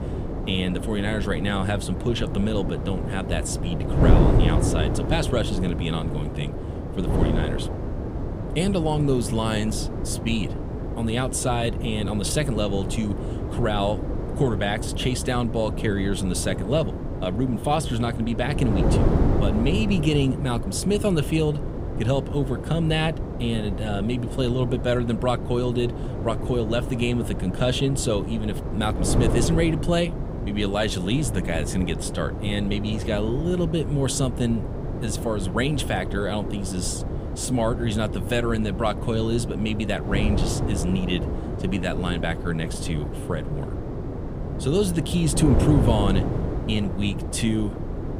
And the 49ers right now have some push up the middle, but don't have that speed to corral on the outside. So pass rush is gonna be an ongoing thing for the 49ers. And along those lines, speed. On the outside and on the second level to corral quarterbacks, chase down ball carriers in the second level. Uh, Ruben Foster is not going to be back in week two, but maybe getting Malcolm Smith on the field could help overcome that and uh, maybe play a little bit better than Brock Coyle did. Brock Coyle left the game with a concussion. So even if Malcolm Smith isn't ready to play, maybe Elijah Lee's the guy that's going to get the start. And maybe he's got a little bit more something as far as range factor. I don't think he's as. Smart, or he's not the veteran that Brock Coyle is, but maybe that range is, is needed to be that linebacker next to Fred Warner. So, those are the keys to improve on in week two.